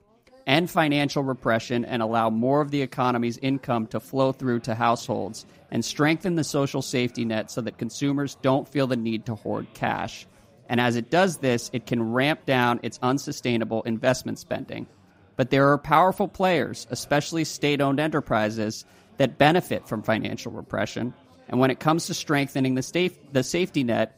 and financial repression and allow more of the economy's income to flow through to households and strengthen the social safety net so that consumers don't feel the need to hoard cash and as it does this it can ramp down its unsustainable investment spending but there are powerful players especially state-owned enterprises that benefit from financial repression and when it comes to strengthening the safety net